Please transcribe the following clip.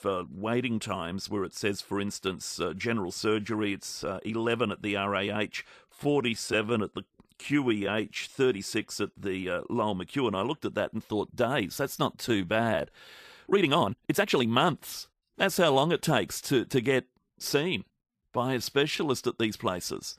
uh, waiting times where it says, for instance, uh, general surgery, it's uh, 11 at the RAH, 47 at the QEH 36 at the uh, Lowell and I looked at that and thought, days, that's not too bad. Reading on, it's actually months. That's how long it takes to, to get seen by a specialist at these places.